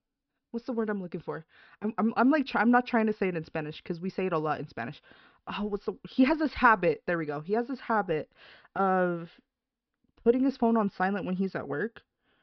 What's the word I'm looking for? I'm I'm, I'm like tr- I'm not trying to say it in Spanish because we say it a lot in Spanish. Oh, what's the, he has this habit? There we go. He has this habit of putting his phone on silent when he's at work.